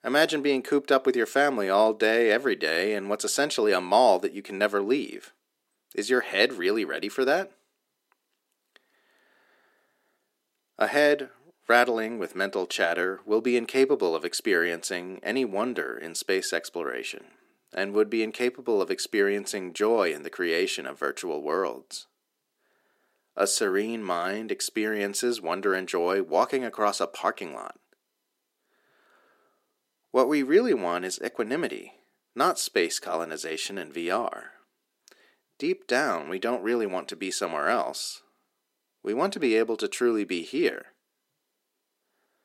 Imagine being cooped up with your family all day, every day, in what's essentially a mall that you can never leave. Is your head really ready for that? A head rattling with mental chatter will be incapable of experiencing any wonder in space exploration, and would be incapable of experiencing joy in the creation of virtual worlds. A serene mind experiences wonder and joy walking across a parking lot. What we really want is equanimity, not space colonization and VR. Deep down, we don't really want to be somewhere else. We want to be able to truly be here.